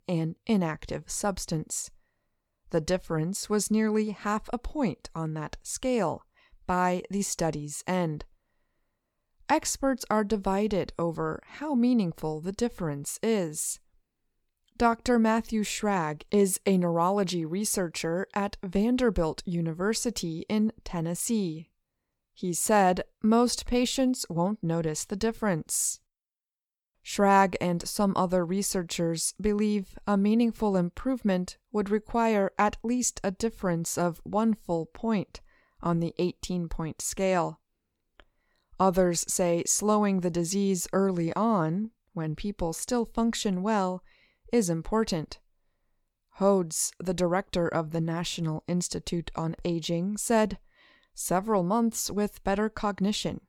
an inactive substance. The difference was nearly half a point on that scale by the study's end. Experts are divided over how meaningful the difference is. Dr. Matthew Schrag is a neurology researcher at Vanderbilt University in Tennessee. He said, Most patients won't notice the difference. Schrag and some other researchers believe a meaningful improvement would require at least a difference of one full point on the 18 point scale. Others say slowing the disease early on, when people still function well, is important hodes the director of the national institute on aging said several months with better cognition